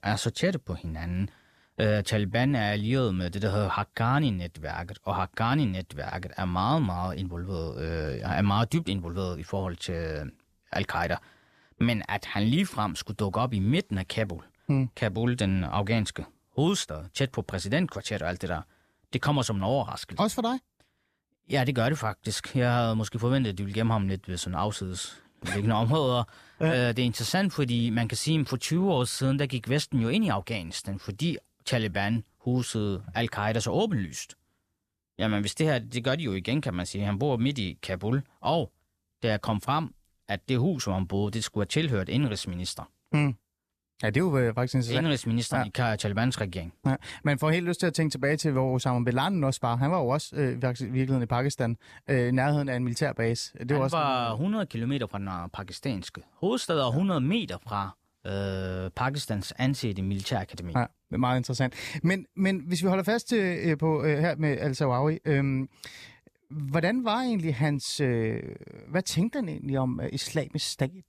er så tætte på hinanden. Øh, Taliban er allieret med det, der hedder Haqqani-netværket, og Haqqani-netværket er meget, meget involveret, øh, er meget dybt involveret i forhold til al-Qaida. Men at han frem skulle dukke op i midten af Kabul, hmm. Kabul, den afghanske hovedstad, tæt på præsidentkvarteret og alt det der, det kommer som en overraskelse. Også for dig? Ja, det gør det faktisk. Jeg havde måske forventet, at de ville gemme ham lidt ved sådan en afsides. Det er, ja. det er interessant, fordi man kan sige, at for 20 år siden, der gik Vesten jo ind i Afghanistan, fordi Taliban husede al-Qaida så åbenlyst. Jamen, hvis det her, det gør de jo igen, kan man sige. Han bor midt i Kabul, og det er kommet frem, at det hus, hvor han boede, det skulle have tilhørt indrigsminister. Mm. Ja, det er jo faktisk. Indenrigsminister ja. i Talibans regering. Ja. Man får helt lyst til at tænke tilbage til, hvor Osama bin Laden også var. Han var jo også øh, i i Pakistan, øh, nærheden af en militærbase. Det Han var også... 100 km fra den pakistanske hovedstad og 100 ja. meter fra øh, Pakistans anset militærakademi. Ja. Men meget interessant. Men, men hvis vi holder fast i øh, øh, her med Al-Sawari. Øh, Hvordan var egentlig hans, øh, Hvad tænkte han egentlig om islamisk